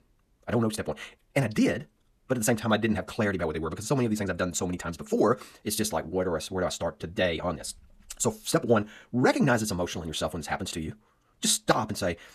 I don't know step one, and I did but at the same time i didn't have clarity about where they were because so many of these things i've done so many times before it's just like what are I, where do i start today on this so step one recognize it's emotional in yourself when this happens to you just stop and say